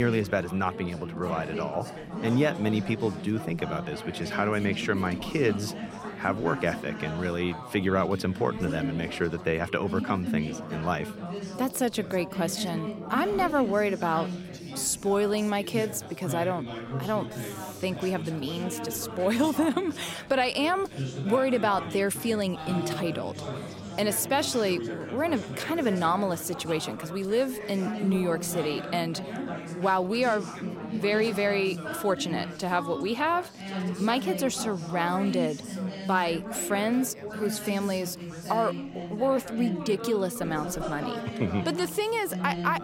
as bad as not being able to provide at all, and yet many people do think about this, which is how do I make sure my kids have work ethic and really figure out what's important to them and make sure that they have to overcome things in life? That's such a great question. I'm never worried about spoiling my kids because I don't I don't think we have the means to spoil them, but I am worried about their feeling entitled. And especially, we're in a kind of anomalous situation because we live in New York City. And while we are very, very fortunate to have what we have, my kids are surrounded by friends whose families are worth ridiculous amounts of money. but the thing is, I, I,